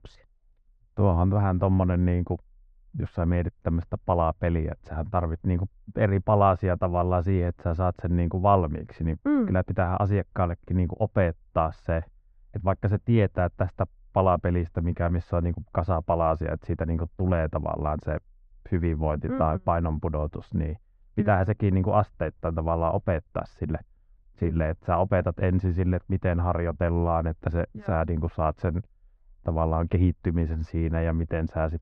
Tuohon on vähän tuommoinen, niinku jos sä mietit tämmöistä palaa että sä tarvit niin ku, eri palasia tavallaan siihen, että sä saat sen niin ku, valmiiksi. Niin mm. Kyllä pitää asiakkaallekin niin ku, opettaa se, että vaikka se tietää tästä palapelistä, mikä missä on niin kasa että siitä niin ku, tulee tavallaan se hyvinvointi mm-hmm. tai painonpudotus, niin pitää sekin niin kuin asteittain tavallaan opettaa sille, sille että sä opetat ensin sille, että miten harjoitellaan, että se, yeah. sä niin kuin saat sen tavallaan kehittymisen siinä, ja miten sä